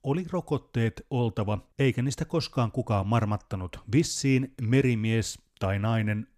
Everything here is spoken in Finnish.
oli rokotteet oltava, eikä niistä koskaan kukaan marmattanut. Vissiin merimies tai nainen